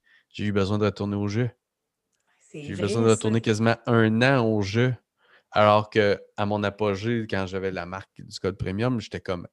j'ai eu besoin de retourner au jeu. C'est j'ai eu vrai, besoin de retourner ça. quasiment un an au jeu. Alors que à mon apogée, quand j'avais la marque du code premium, j'étais comme